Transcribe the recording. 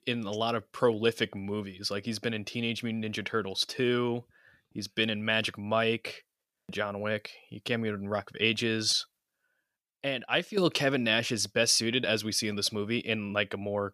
in a lot of prolific movies. Like he's been in Teenage Mutant Ninja Turtles 2. He's been in Magic Mike, John Wick. He came in in Rock of Ages. And I feel Kevin Nash is best suited, as we see in this movie, in like a more